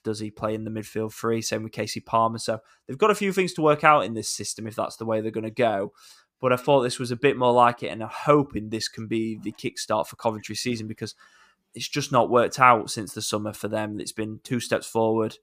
does he play in the midfield three same with casey palmer so they've got a few things to work out in this system if that's the way they're going to go but i thought this was a bit more like it and i'm hoping this can be the kickstart for coventry season because it's just not worked out since the summer for them it's been two steps forward